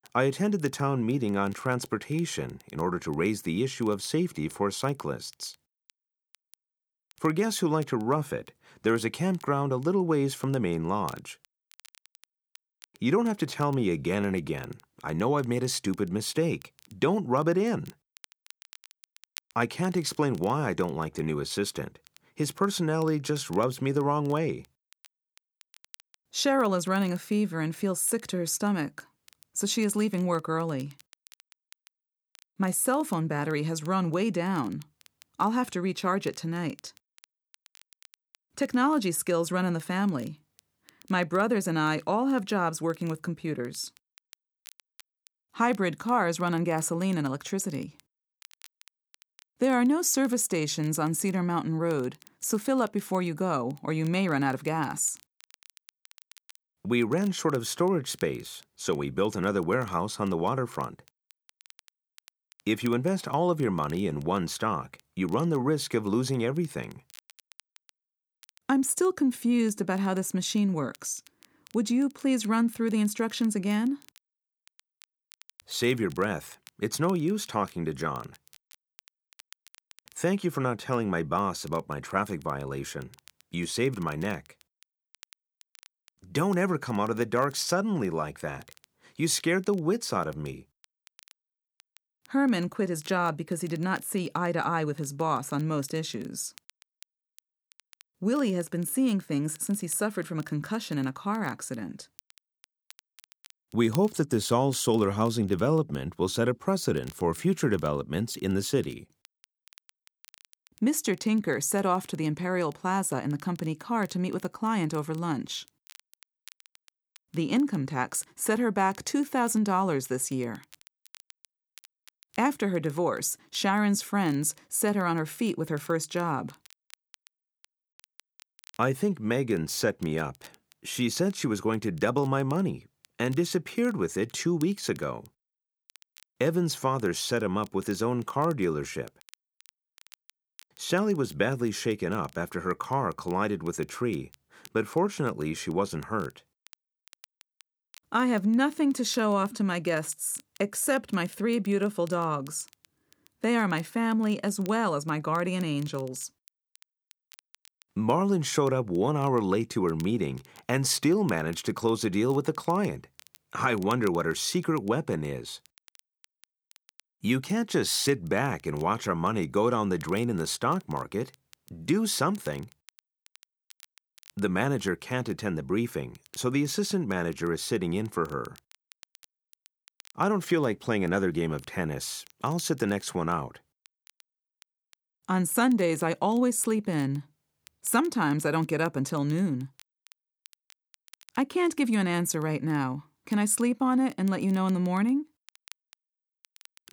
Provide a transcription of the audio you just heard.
I attended the town meeting on transportation in order to raise the issue of safety for cyclists. For guests who like to rough it, there is a campground a little ways from the main lodge. You don't have to tell me again and again, I know I've made a stupid mistake. Don't rub it in! I can't explain why I don't like the new assistant. His personality just rubs me the wrong way. Cheryl is running a fever and feels sick to her stomach, so she is leaving work early. My cell phone battery has run way down. I'll have to recharge it tonight. Technology skills run in the family. My brothers and I all have jobs working with computers. Hybrid cars run on gasoline and electricity. There are no service stations on Cedar Mountain Road, so fill up before you go, or you may run out of gas. We ran short of storage space, so we built another warehouse on the waterfront. If you invest all of your money in one stock, you run the risk of losing everything. I'm still confused about how this machine works. Would you please run through the instructions again? Save your breath. It's no use talking to John. Thank you for not telling my boss about my traffic violation. You saved my neck. Don't ever come out of the dark suddenly like that. You scared the wits out of me. Herman quit his job because he did not see eye to eye with his boss on most issues. Willie has been seeing things since he suffered from a concussion in a car accident. We hope that this all solar housing development will set a precedent for future developments in the city. Mr. Tinker set off to the Imperial Plaza in the company car to meet with a client over lunch. The income tax set her back $2,000 this year. After her divorce, Sharon's friends set her on her feet with her first job. I think Megan set me up. She said she was going to double my money and disappeared with it two weeks ago. Evan's father set him up with his own car dealership. Sally was badly shaken up after her car collided with a tree, but fortunately she wasn't hurt. I have nothing to show off to my guests except my three beautiful dogs. They are my family as well as my guardian angels. Marlin showed up one hour late to her meeting and still managed to close a deal with the client. I wonder what her secret weapon is. You can't just sit back and watch our money go down the drain in the stock market. Do something. The manager can't attend the briefing, so the assistant manager is sitting in for her. I don't feel like playing another game of tennis. I'll sit the next one out. On Sundays, I always sleep in. Sometimes I don't get up until noon. I can't give you an answer right now. Can I sleep on it and let you know in the morning?